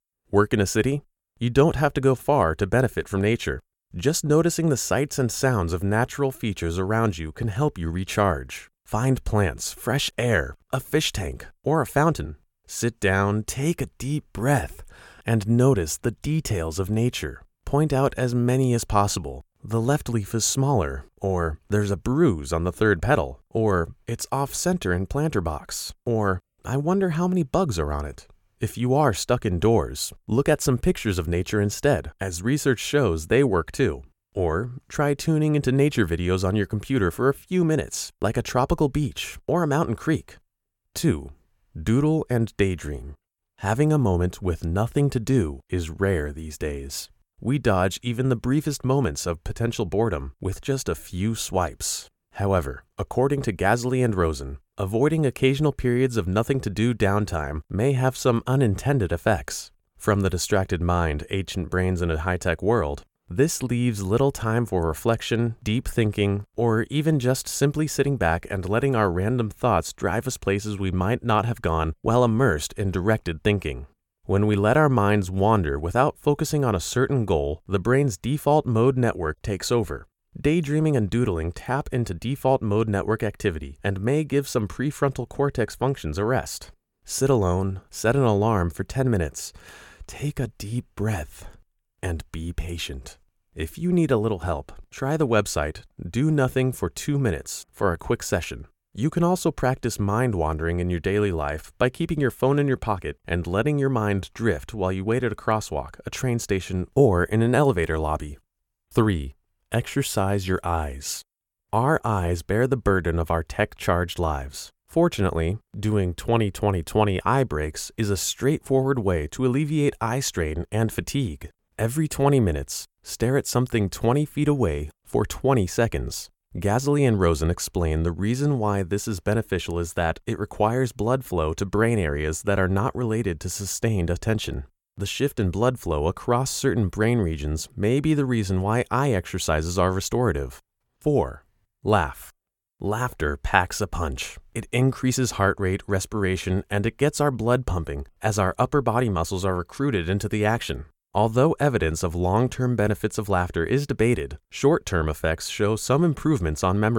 Work in a city? You don't have to go far to benefit from nature. Just noticing the sights and sounds of natural features around you can help you recharge. Find plants, fresh air, a fish tank, or a fountain. Sit down, take a deep breath. And notice the details of nature. Point out as many as possible. The left leaf is smaller, or there's a bruise on the third petal, or it's off center in planter box, or I wonder how many bugs are on it. If you are stuck indoors, look at some pictures of nature instead, as research shows they work too. Or try tuning into nature videos on your computer for a few minutes, like a tropical beach or a mountain creek. 2. Doodle and Daydream. Having a moment with nothing to do is rare these days. We dodge even the briefest moments of potential boredom with just a few swipes. However, according to Gasly and Rosen, avoiding occasional periods of nothing to do downtime may have some unintended effects. From the distracted mind, ancient brains in a high tech world. This leaves little time for reflection, deep thinking, or even just simply sitting back and letting our random thoughts drive us places we might not have gone while immersed in directed thinking. When we let our minds wander without focusing on a certain goal, the brain's default mode network takes over. Daydreaming and doodling tap into default mode network activity and may give some prefrontal cortex functions a rest. Sit alone. Set an alarm for 10 minutes. Take a deep breath and be patient. If you need a little help, try the website, Do Nothing for Two Minutes, for a quick session. You can also practice mind wandering in your daily life by keeping your phone in your pocket and letting your mind drift while you wait at a crosswalk, a train station, or in an elevator lobby. 3. Exercise your eyes. Our eyes bear the burden of our tech charged lives. Fortunately, doing 20 20 20 eye breaks is a straightforward way to alleviate eye strain and fatigue. Every 20 minutes, stare at something 20 feet away for 20 seconds. Gasly and Rosen explain the reason why this is beneficial is that it requires blood flow to brain areas that are not related to sustained attention. The shift in blood flow across certain brain regions may be the reason why eye exercises are restorative. 4. Laugh. Laughter packs a punch, it increases heart rate, respiration, and it gets our blood pumping as our upper body muscles are recruited into the action. Although evidence of long term benefits of laughter is debated, short term effects show some improvements on